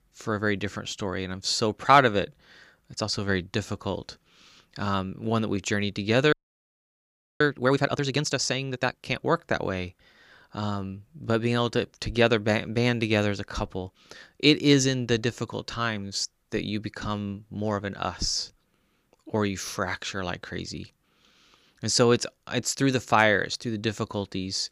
for a very different story. And I'm so proud of it. It's also very difficult. Um, one that we've journeyed together where we've had others against us saying that that can't work that way um, but being able to together band together as a couple it is in the difficult times that you become more of an us or you fracture like crazy and so it's it's through the fires through the difficulties